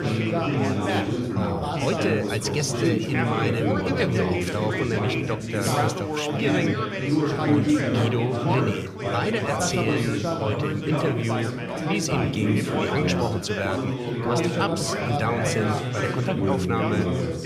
und auch heute als Gäste in meinem Interview auftauchen, nämlich Dr. Christoph Spiering und Guido Lenné. Beide erzählen heute im Interview, wie es ihnen ging, von mir angesprochen zu werden, was die Ups und Downs sind bei der Kontaktaufnahme